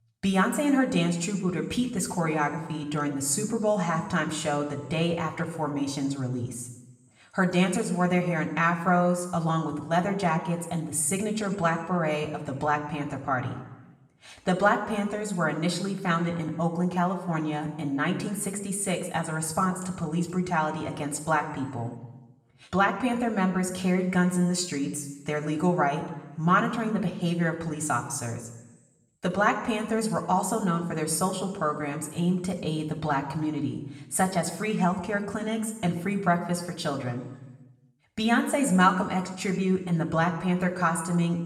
Beyonce and her dance troupe would repeat this choreography during the Super Bowl halftime show the day after Formation's release. Her dancers wore their hair in afros, along with leather jackets and the signature black beret of the Black Panther Party. The Black Panthers were initially founded in Oakland, California in 1966 as a response to police brutality against black people. Black Panther members carried guns in the streets, their legal right, monitoring the behavior of police officers. The Black Panthers were also known for their social programs aimed to aid the Black community, such as free healthcare clinics and free breakfast for children. Beyonce's Malcolm X tribute and the Black Panther costuming